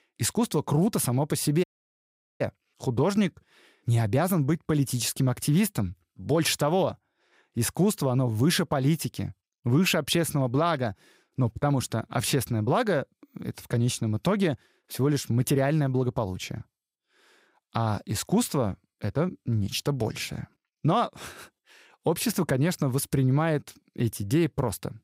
Искусство круто само по себе. Художник не обязан быть политическим активистом. Больше того, искусство, оно выше политики, выше общественного блага. Ну, потому что общественное благо — это в конечном итоге всего лишь материальное благополучие. А искусство — это нечто большее. Но общество, конечно, воспринимает эти идеи просто.